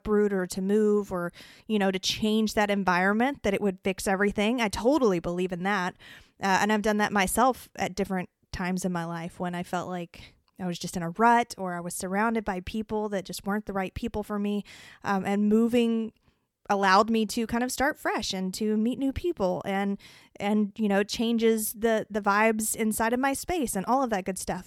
or to move or you know to change that environment that it would fix everything i totally believe in that uh, and I've done that myself at different times in my life when I felt like I was just in a rut or I was surrounded by people that just weren't the right people for me. Um, and moving allowed me to kind of start fresh and to meet new people and and, you know, changes the the vibes inside of my space and all of that good